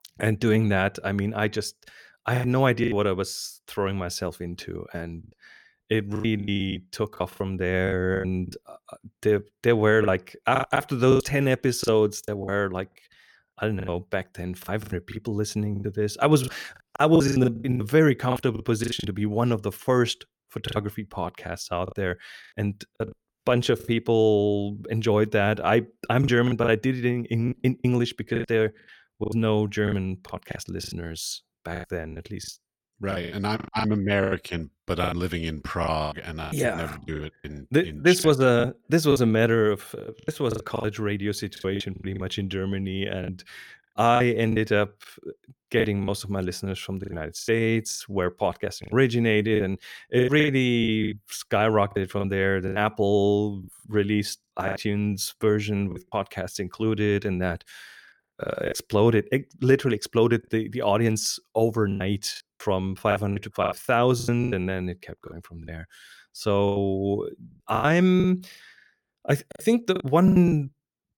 and doing that i mean i just i had no idea what i was throwing myself into and it really took off from there and uh, there were like af- after those 10 episodes there were like i don't know back then 500 people listening to this i was i was in the in the very comfortable position to be one of the first Photography podcasts out there, and a bunch of people enjoyed that. I I'm German, but I did it in in, in English because there was no German podcast listeners back then, at least. Right, and I'm, I'm American, but I'm living in Prague, and I yeah. can never do it in. The, in this Czech. was a this was a matter of uh, this was a college radio situation, pretty much in Germany, and. I ended up getting most of my listeners from the United States, where podcasting originated, and it really skyrocketed from there. Then Apple released iTunes version with podcasts included, and that uh, exploded. It literally exploded the, the audience overnight from five hundred to five thousand, and then it kept going from there. So I'm, I th- I think that one